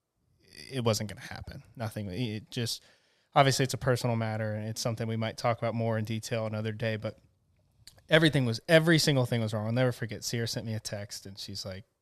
it wasn't going to happen. Nothing. It just, obviously, it's a personal matter and it's something we might talk about more in detail another day, but everything was, every single thing was wrong. I'll never forget. Sierra sent me a text and she's like,